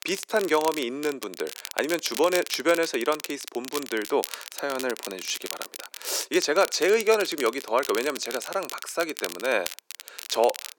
비슷한 경험이 있는 분들 아니면 주변에, 주변에서 이런 케이스 본 분들도 사연을 보내주시기 바랍니다. 이게 제가 제 의견을 지금 여기 더할까 왜냐하면 제가 사랑 박사기 때문에 저